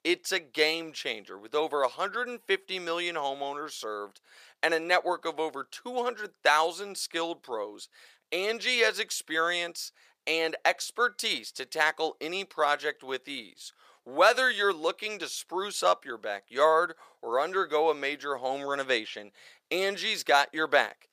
it's a game changer with over 150 million homeowners served. And a network of over 200,000 skilled pros, Angie has experience and expertise to tackle any project with ease. Whether you're looking to spruce up your backyard or undergo a major home renovation, Angie's got your back.